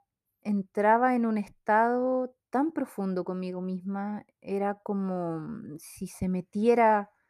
entraba en un estado tan profundo conmigo misma. Era como si se metiera